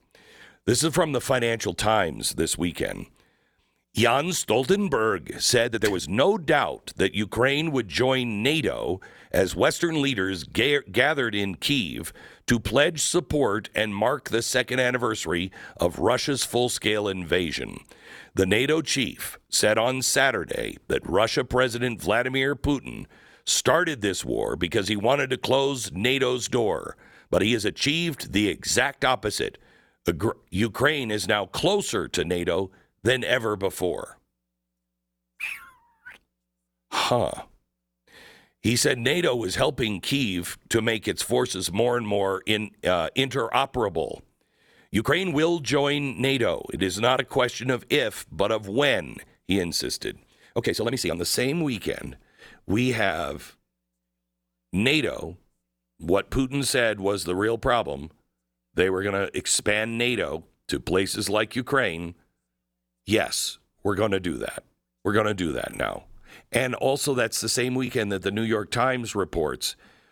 This is from the Financial Times this weekend. Jan Stoltenberg said that there was no doubt that Ukraine would join NATO as Western leaders ga- gathered in Kyiv to pledge support and mark the second anniversary of Russia's full scale invasion. The NATO chief said on Saturday that Russia President Vladimir Putin started this war because he wanted to close NATO's door, but he has achieved the exact opposite. The gr- Ukraine is now closer to NATO. Than ever before. Huh. He said NATO was helping Kyiv to make its forces more and more in, uh, interoperable. Ukraine will join NATO. It is not a question of if, but of when, he insisted. Okay, so let me see. On the same weekend, we have NATO, what Putin said was the real problem. They were going to expand NATO to places like Ukraine. Yes, we're going to do that. We're going to do that now. And also, that's the same weekend that the New York Times reports